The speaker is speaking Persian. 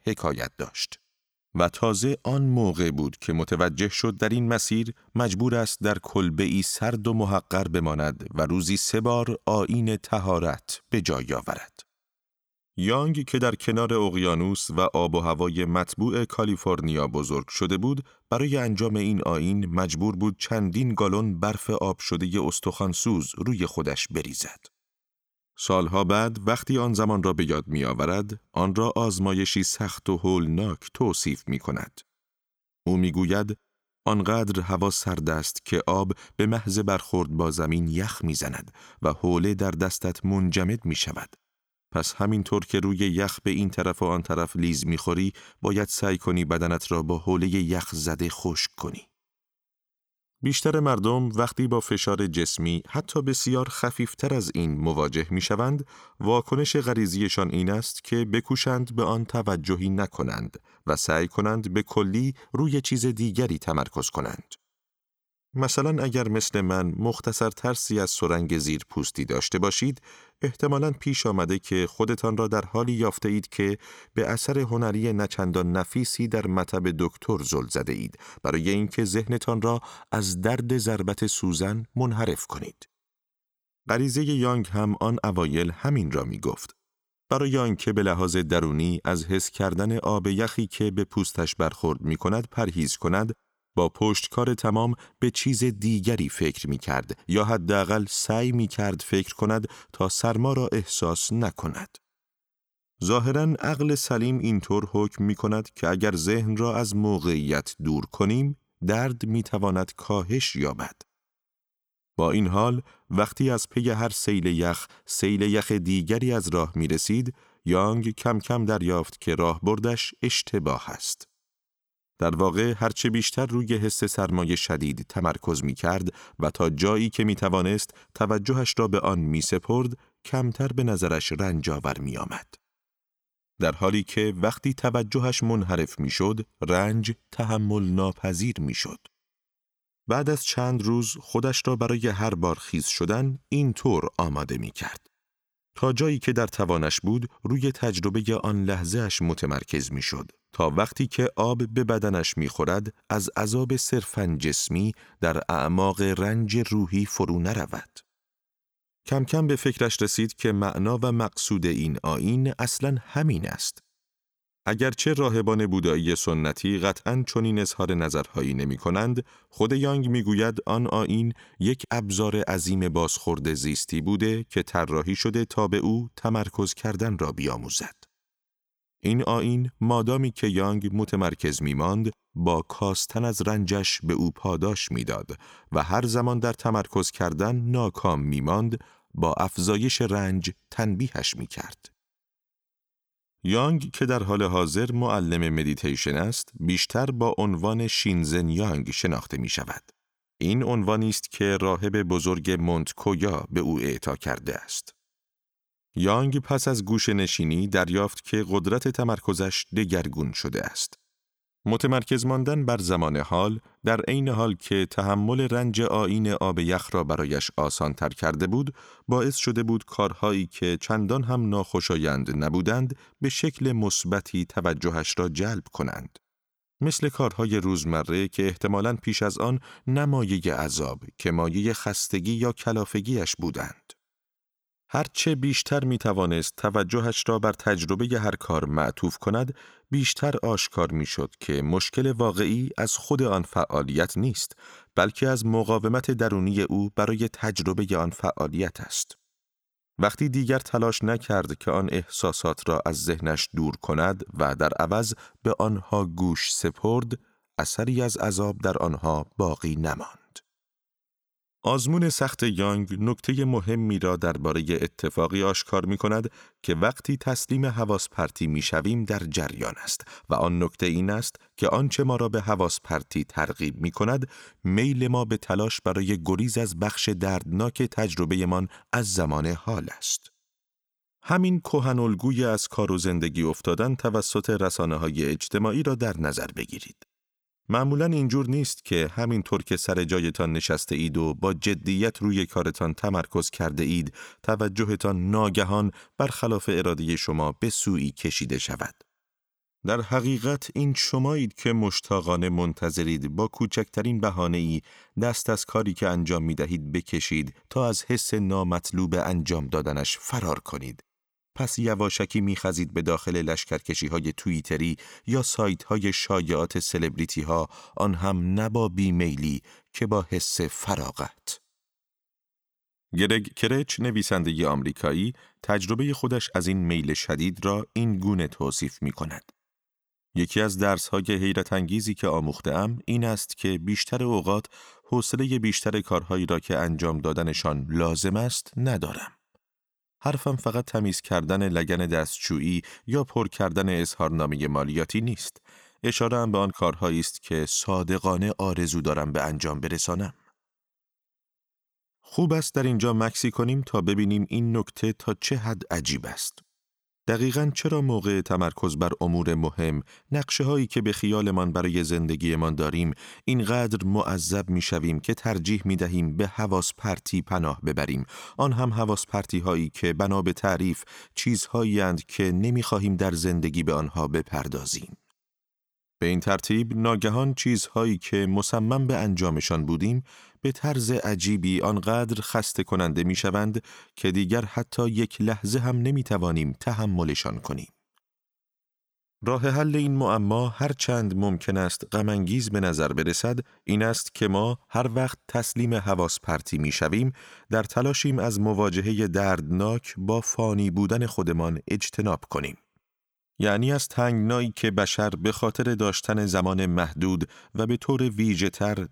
حکایت داشت. و تازه آن موقع بود که متوجه شد در این مسیر مجبور است در کلبه ای سرد و محقر بماند و روزی سه بار آین تهارت به جای آورد. یانگ که در کنار اقیانوس و آب و هوای مطبوع کالیفرنیا بزرگ شده بود، برای انجام این آین مجبور بود چندین گالون برف آب شده استخوانسوز روی خودش بریزد. سالها بعد، وقتی آن زمان را به یاد می آورد، آن را آزمایشی سخت و هولناک توصیف می کند. او می گوید، آنقدر هوا سرد است که آب به محض برخورد با زمین یخ می زند و هوله در دستت منجمد می شود. پس همینطور که روی یخ به این طرف و آن طرف لیز میخوری باید سعی کنی بدنت را با حوله یخ زده خشک کنی. بیشتر مردم وقتی با فشار جسمی حتی بسیار خفیفتر از این مواجه میشوند، واکنش غریزیشان این است که بکوشند به آن توجهی نکنند و سعی کنند به کلی روی چیز دیگری تمرکز کنند. مثلا اگر مثل من مختصر ترسی از سرنگ زیر پوستی داشته باشید، احتمالا پیش آمده که خودتان را در حالی یافته اید که به اثر هنری نچندان نفیسی در مطب دکتر زلزده اید برای اینکه ذهنتان را از درد ضربت سوزن منحرف کنید. غریزه یانگ هم آن اوایل همین را می گفت. برای یانگ که به لحاظ درونی از حس کردن آب یخی که به پوستش برخورد می کند پرهیز کند، با پشت کار تمام به چیز دیگری فکر می کرد یا حداقل سعی می کرد فکر کند تا سرما را احساس نکند. ظاهرا عقل سلیم اینطور حکم می کند که اگر ذهن را از موقعیت دور کنیم درد می تواند کاهش یابد. با این حال وقتی از پی هر سیل یخ سیل یخ دیگری از راه می رسید یانگ کم کم دریافت که راه بردش اشتباه است. در واقع هرچه بیشتر روی حس سرمایه شدید تمرکز می کرد و تا جایی که می توانست توجهش را به آن می سپرد کمتر به نظرش رنجاور می آمد. در حالی که وقتی توجهش منحرف می شد رنج تحمل ناپذیر می شد. بعد از چند روز خودش را برای هر بار خیز شدن این طور آماده می کرد. تا جایی که در توانش بود روی تجربه آن لحظهش متمرکز می شد تا وقتی که آب به بدنش میخورد از عذاب صرفا جسمی در اعماق رنج روحی فرو نرود. کم کم به فکرش رسید که معنا و مقصود این آین اصلا همین است. اگرچه راهبان بودایی سنتی قطعا چنین اظهار نظرهایی نمی کنند، خود یانگ می گوید آن آین یک ابزار عظیم بازخورد زیستی بوده که طراحی شده تا به او تمرکز کردن را بیاموزد. این آین مادامی که یانگ متمرکز می ماند با کاستن از رنجش به او پاداش میداد و هر زمان در تمرکز کردن ناکام می ماند با افزایش رنج تنبیهش می کرد. یانگ که در حال حاضر معلم مدیتیشن است بیشتر با عنوان شینزن یانگ شناخته می شود. این عنوانی است که راهب بزرگ مونت کویا به او اعطا کرده است. یانگ پس از گوش نشینی دریافت که قدرت تمرکزش دگرگون شده است. متمرکز ماندن بر زمان حال در عین حال که تحمل رنج آین آب یخ را برایش آسانتر کرده بود، باعث شده بود کارهایی که چندان هم ناخوشایند نبودند به شکل مثبتی توجهش را جلب کنند. مثل کارهای روزمره که احتمالاً پیش از آن نمایه عذاب که مایه خستگی یا کلافگیش بودند. هر چه بیشتر می توانست توجهش را بر تجربه ی هر کار معطوف کند بیشتر آشکار میشد که مشکل واقعی از خود آن فعالیت نیست بلکه از مقاومت درونی او برای تجربه ی آن فعالیت است وقتی دیگر تلاش نکرد که آن احساسات را از ذهنش دور کند و در عوض به آنها گوش سپرد اثری از عذاب در آنها باقی نماند آزمون سخت یانگ نکته مهمی را درباره اتفاقی آشکار می کند که وقتی تسلیم حواس میشویم می شویم در جریان است و آن نکته این است که آنچه ما را به حواسپرتی ترغیب می کند میل ما به تلاش برای گریز از بخش دردناک تجربه از زمان حال است. همین کوهنالگوی از کار و زندگی افتادن توسط رسانه های اجتماعی را در نظر بگیرید. معمولا اینجور نیست که همینطور که سر جایتان نشسته اید و با جدیت روی کارتان تمرکز کرده اید توجهتان ناگهان بر خلاف اراده شما به سوی کشیده شود. در حقیقت این شمایید که مشتاقانه منتظرید با کوچکترین بهانه ای دست از کاری که انجام می دهید بکشید تا از حس نامطلوب انجام دادنش فرار کنید. پس یواشکی میخزید به داخل لشکرکشی های تویتری یا سایت های شایعات سلبریتی ها آن هم نبا بی میلی که با حس فراغت. گرگ کرچ نویسنده آمریکایی تجربه خودش از این میل شدید را این گونه توصیف می کند. یکی از درس های حیرت انگیزی که آموخته این است که بیشتر اوقات حوصله بیشتر کارهایی را که انجام دادنشان لازم است ندارم. حرفم فقط تمیز کردن لگن دستشویی یا پر کردن اظهارنامه مالیاتی نیست. اشاره هم به آن کارهایی است که صادقانه آرزو دارم به انجام برسانم. خوب است در اینجا مکسی کنیم تا ببینیم این نکته تا چه حد عجیب است. دقیقا چرا موقع تمرکز بر امور مهم نقشه هایی که به خیالمان برای زندگیمان داریم اینقدر معذب می شویم که ترجیح می دهیم به حواس پرتی پناه ببریم آن هم حواس هایی که بنا به تعریف چیزهایی که نمی خواهیم در زندگی به آنها بپردازیم به این ترتیب ناگهان چیزهایی که مصمم به انجامشان بودیم به طرز عجیبی آنقدر خسته کننده می شوند که دیگر حتی یک لحظه هم نمیتوانیم تحملشان کنیم. راه حل این معما هر چند ممکن است غمانگیز به نظر برسد این است که ما هر وقت تسلیم حواس پرتی می شویم، در تلاشیم از مواجهه دردناک با فانی بودن خودمان اجتناب کنیم یعنی از تنگنایی که بشر به خاطر داشتن زمان محدود و به طور ویژه تر